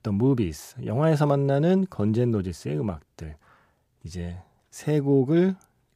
더 무비스 영화에서 만나는 건제 노지스의 음악들 이제 세 곡을